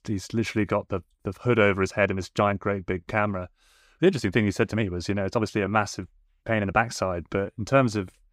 he's literally got the the hood over his head and this giant, great, big camera. The interesting thing he said to me was, you know, it's obviously a massive pain in the backside, but in terms of